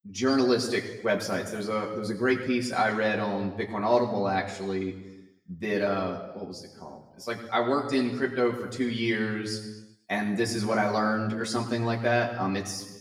journalistic websites. There's a there's a great piece I read on Bitcoin Audible actually that uh what was it called? It's like I worked in crypto for 2 years and this is what I learned or something like that. Um it's